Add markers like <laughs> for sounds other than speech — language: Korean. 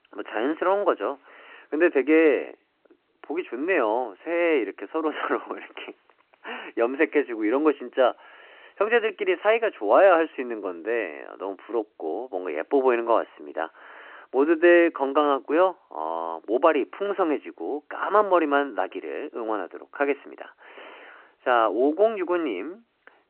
자연스러운 거죠. 근데 되게 보기 좋네요. 새해 이렇게 서로서로 서로 이렇게 <laughs> 염색해주고 이런 거 진짜 형제들끼리 사이가 좋아야 할수 있는 건데 너무 부럽고 뭔가 예뻐 보이는 것 같습니다. 모두들 건강하고요. 어, 모발이 풍성해지고 까만 머리만 나기를 응원하도록 하겠습니다. 자 5065님.